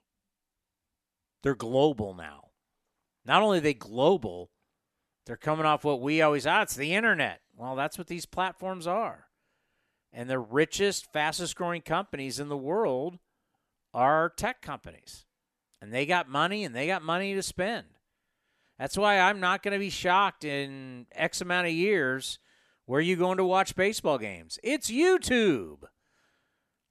they're global now not only are they global they're coming off what we always thought it's the internet well that's what these platforms are and the richest fastest growing companies in the world are tech companies and they got money and they got money to spend. That's why I'm not going to be shocked in X amount of years where are you going to watch baseball games. It's YouTube.